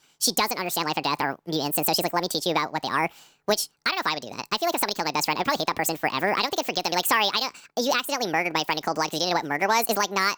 She doesn't understand life or death or mutants, and so she's like, let me teach you about what they are, which I don't know if I would do that. I feel like if somebody killed my best friend, I would probably hate that person forever. I don't think I'd forgive them, be like, sorry, I don't... You accidentally murdered my friend in cold blood because you didn't know what murder was, is like not